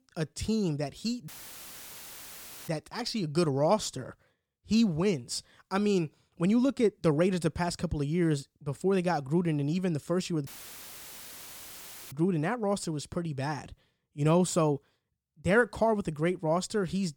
a team that he that actually a good roster, he wins. I mean, when you look at the Raiders the past couple of years before they got Gruden and even the first year with Gruden that roster was pretty bad. You know, so Derek Carr with a great roster, he's